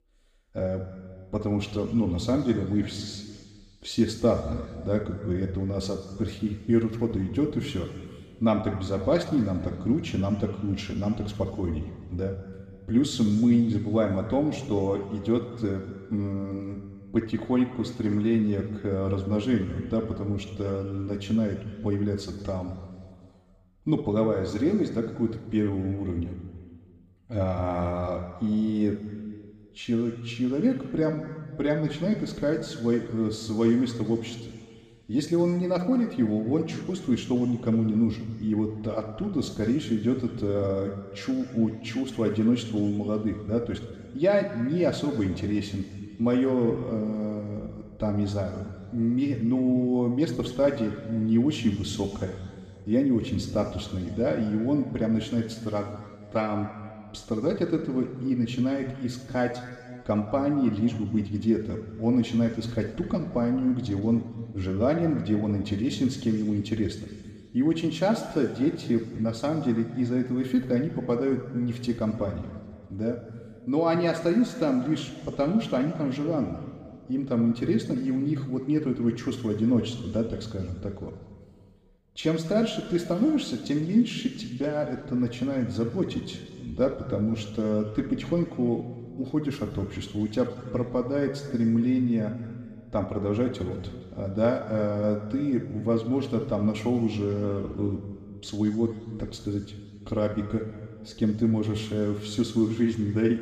э, потому что, ну, на самом деле мы все, все стадные, да, как бы это у нас от прихода идет и все, нам так безопасней, нам так круче, нам так лучше, нам так спокойней, да. Плюс мы не забываем о том, что идет м- м- потихоньку стремление к размножению, да, потому что начинает появляться там, ну половая зрелость, да, какого-то первого уровня, а- и ч- человек прям прям начинает искать свой, свое место в обществе. Если он не находит его, он чувствует, что он никому не нужен. И вот оттуда скорее всего идет это чувство одиночества у молодых, да, то есть я не особо интересен, мое там не знаю, ми, но место в стадии не очень высокое, я не очень статусный, да, и он прям начинает стра- там страдать от этого и начинает искать компании, лишь бы быть где-то. Он начинает искать ту компанию, где он желанен, где он интересен, с кем ему интересно. И очень часто дети, на самом деле, из-за этого эффекта, они попадают не в те компании. Да? Но они остаются там лишь потому, что они там желанны. Им там интересно, и у них вот нет этого чувства одиночества, да, так скажем, такого. Чем старше ты становишься, тем меньше тебя это начинает заботить, да, потому что ты потихоньку Уходишь от общества, у тебя пропадает стремление там продолжать рот. Да? Ты, возможно, там нашел уже своего, так сказать, крабика, с кем ты можешь всю свою жизнь да,